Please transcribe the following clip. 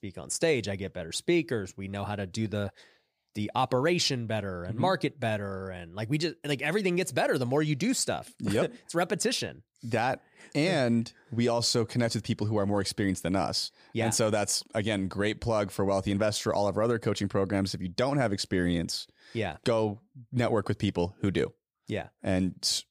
on stage, I get better speakers. We know how to do the the operation better and mm-hmm. market better, and like we just like everything gets better the more you do stuff. Yeah, it's repetition. That, and we also connect with people who are more experienced than us. Yeah, and so that's again great plug for Wealthy Investor, all of our other coaching programs. If you don't have experience, yeah, go network with people who do. Yeah, and sh-